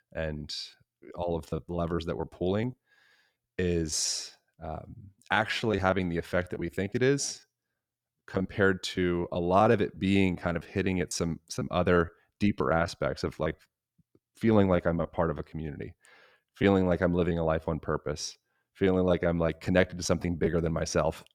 and all of the levers that we're pulling is um, actually having the effect that we think it is compared to a lot of it being kind of hitting at some some other deeper aspects of like feeling like I'm a part of a community feeling like I'm living a life on purpose feeling like I'm like connected to something bigger than myself